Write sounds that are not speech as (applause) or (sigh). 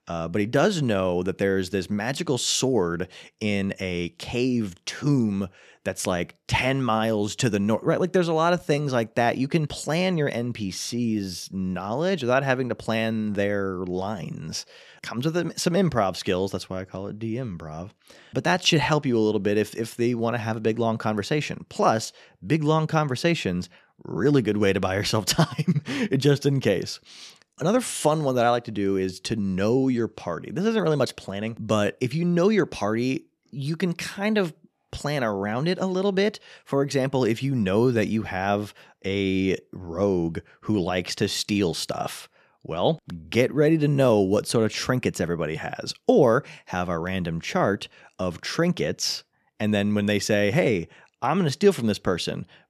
Uh, but he does know that there's this magical sword in a cave tomb that's like 10 miles to the north right Like there's a lot of things like that. you can plan your NPC's knowledge without having to plan their lines. comes with some improv skills. that's why I call it dm improv. But that should help you a little bit if if they want to have a big long conversation. plus big long conversations really good way to buy yourself time (laughs) just in case. Another fun one that I like to do is to know your party. This isn't really much planning, but if you know your party, you can kind of plan around it a little bit. For example, if you know that you have a rogue who likes to steal stuff, well, get ready to know what sort of trinkets everybody has, or have a random chart of trinkets. And then when they say, hey, I'm gonna steal from this person,